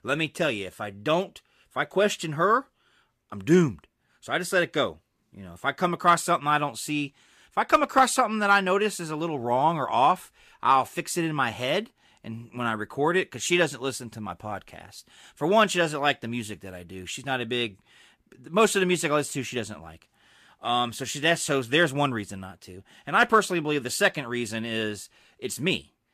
let me tell you, if I don't, if I question her, I'm doomed. So I just let it go you know, if i come across something i don't see, if i come across something that i notice is a little wrong or off, i'll fix it in my head and when i record it because she doesn't listen to my podcast. for one, she doesn't like the music that i do. she's not a big, most of the music i listen to, she doesn't like. Um, so she does So there's one reason not to. and i personally believe the second reason is it's me.